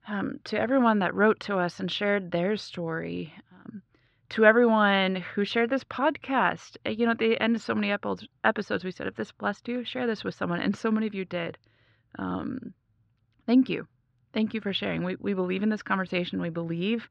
to everyone that wrote to us and shared their story um, to everyone who shared this podcast you know at the end of so many episodes we said if this blessed you share this with someone and so many of you did um, thank you Thank you for sharing. We, we believe in this conversation. We believe